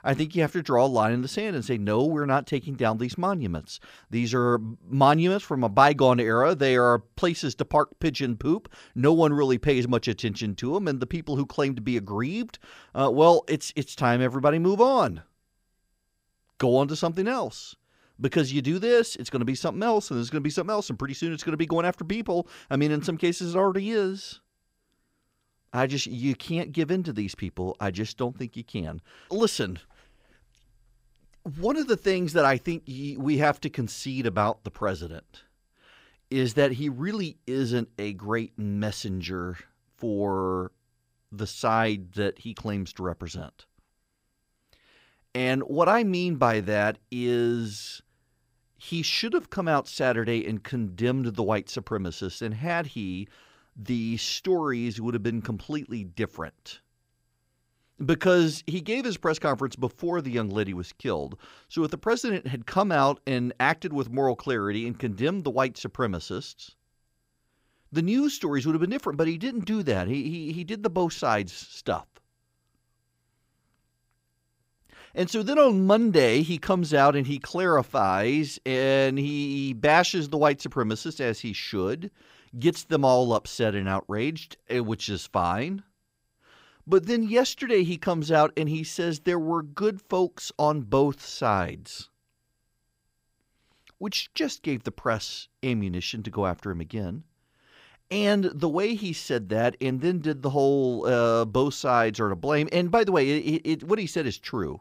I think you have to draw a line in the sand and say no, we're not taking down these monuments. These are monuments from a bygone era. They are places to park pigeon poop. No one really pays much attention to them, and the people who claim to be aggrieved, uh, well, it's it's time everybody move on. Go on to something else. Because you do this, it's going to be something else, and there's going to be something else, and pretty soon it's going to be going after people. I mean, in some cases, it already is. I just, you can't give in to these people. I just don't think you can. Listen, one of the things that I think we have to concede about the president is that he really isn't a great messenger for the side that he claims to represent. And what I mean by that is. He should have come out Saturday and condemned the white supremacists. And had he, the stories would have been completely different. Because he gave his press conference before the young lady was killed. So if the president had come out and acted with moral clarity and condemned the white supremacists, the news stories would have been different. But he didn't do that, he, he, he did the both sides stuff. And so then on Monday, he comes out and he clarifies and he bashes the white supremacists as he should, gets them all upset and outraged, which is fine. But then yesterday, he comes out and he says there were good folks on both sides, which just gave the press ammunition to go after him again. And the way he said that, and then did the whole uh, both sides are to blame. And by the way, it, it, what he said is true.